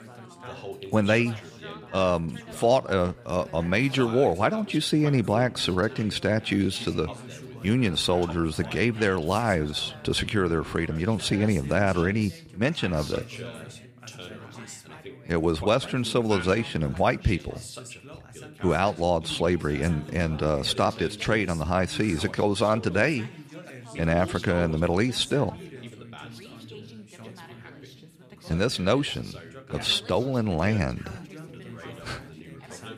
when they um, fought a, a major war. Why don't you see any blacks erecting statues to the Union soldiers that gave their lives to secure their freedom? You don't see any of that or any mention of it. It was Western civilization and white people who outlawed slavery and, and uh, stopped its trade on the high seas. It goes on today. In Africa and the Middle East, still. And this notion of stolen land